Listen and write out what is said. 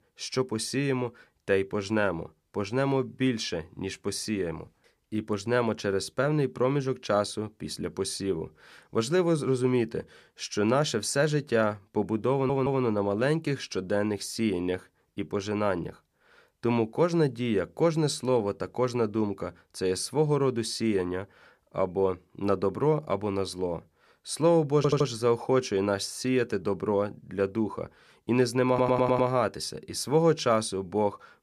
що посіємо, те й пожнемо. Пожнемо більше, ніж посіємо. І пожнемо через певний проміжок часу після посіву. Важливо зрозуміти, що наше все життя побудовано на маленьких щоденних сіяннях і пожинаннях, тому кожна дія, кожне слово та кожна думка це є свого роду сіяння або на добро, або на зло. Слово Боже заохочує нас сіяти добро для духа і не знемагатися, і свого часу Бог,